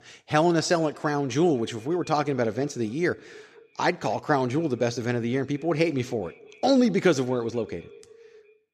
Hell in a Cell at Crown Jewel. Which, if we were talking about events of the year, I'd call Crown Jewel the best event of the year, and people would hate me for it only because of where it was located.